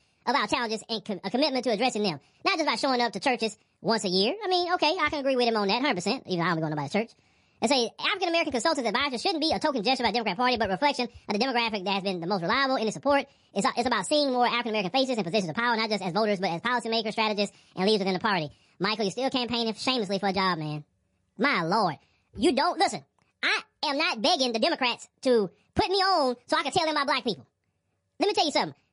of our challenges and a commitment to addressing them, not just by showing up to churches once a year. I mean, okay, I can agree with him on that 100%, even though I don't be going to nobody's church and say African American consultants advisors shouldn't be a token gesture by a Democrat party, but reflection of the demographic that has been the most reliable in the support it's, a, it's about seeing more African American faces and positions of power, not just as voters, but as policy makers strategists and leaders within the party. Michael, you are still campaigning shamelessly for a job, man. My Lord, you don't listen. I am not begging the Democrats to, Put me on so I could tell them about black people. Let me tell you something.